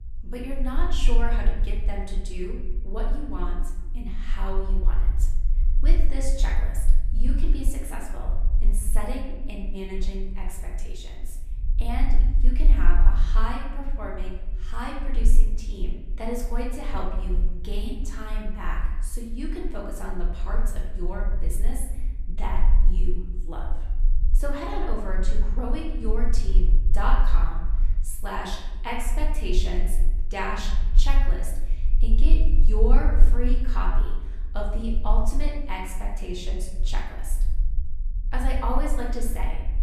but you're not sure how to get them to do what you want and how you want it. With this checklist, you can be successful in setting and managing expectations. And you can have a high performing, high producing team that is going to help you gain time back so you can focus on the parts of your business that you love. So head on over to growingyourteam.com expectations dash checklist and get your free copy of the ultimate expectations checklist. As I always like to say,